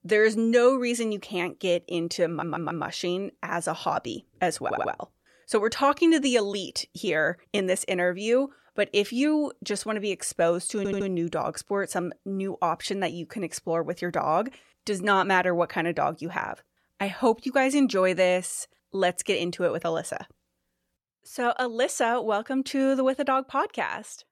there's no reason you can't get into mushing as a hobby as well. So, we're talking to the elite here in this interview. But if you just wanna be exposed to a new dog sport, some new option that you can explore with your dog, does not matter what kind of dog you have. I hope you guys enjoy this. Let's get into it with Alyssa. So, Alyssa, welcome to the With a Dog podcast.